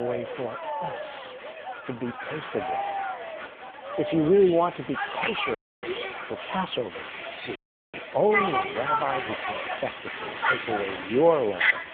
way for us to be Pesadic. If you really want to be kosher for Passover, the only rabbi who can effectively take away your leaven